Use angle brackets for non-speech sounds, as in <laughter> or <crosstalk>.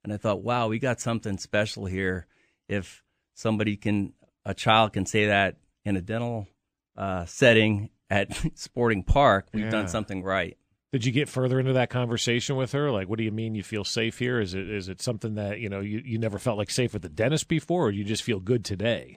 And I thought, "Wow, we got something special here. If somebody can, a child can say that in a dental uh, setting at <laughs> Sporting Park, we've yeah. done something right." Did you get further into that conversation with her? Like, what do you mean you feel safe here? Is it is it something that you know you you never felt like safe with the dentist before, or you just feel good today?